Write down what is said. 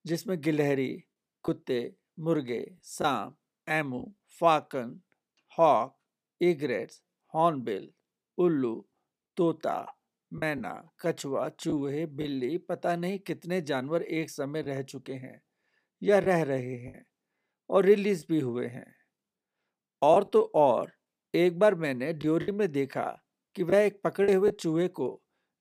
जिसमें गिलहरी, कुत्ते मुर्गे सांप एमू फाकन हॉक इगरेट्स हॉर्नबिल उल्लू, तोता मैना कछुआ चूहे बिल्ली पता नहीं कितने जानवर एक समय रह चुके हैं या रह रहे हैं और रिलीज भी हुए हैं और तो और एक बार मैंने ड्योरी में देखा कि वह एक पकड़े हुए चूहे को